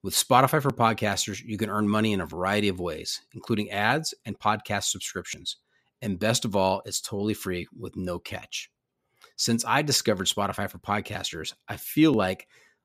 with spotify for podcasters you can earn money in a variety of ways including ads and podcast subscriptions and best of all it's totally free with no catch since i discovered spotify for podcasters i feel like